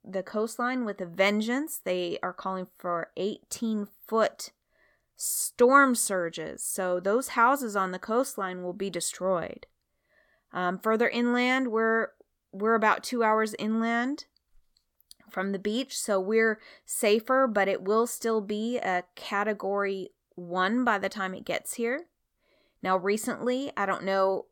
the coastline with a vengeance they are calling for 18 foot Storm surges, so those houses on the coastline will be destroyed. Um, further inland, we're we're about two hours inland from the beach, so we're safer, but it will still be a Category One by the time it gets here. Now, recently, I don't know;